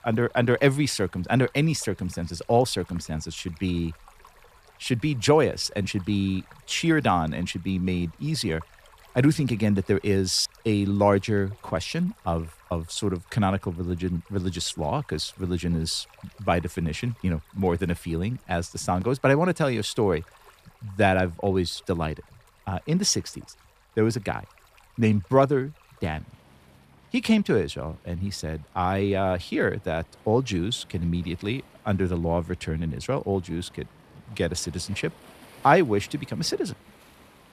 under under every circumstance, under any circumstances, all circumstances should be should be joyous and should be cheered on and should be made easier i do think again that there is a larger question of, of sort of canonical religion religious law because religion is by definition you know more than a feeling as the song goes but i want to tell you a story that i've always delighted uh, in the 60s there was a guy named brother daniel he came to israel and he said i uh, hear that all jews can immediately under the law of return in israel all jews could get a citizenship i wish to become a citizen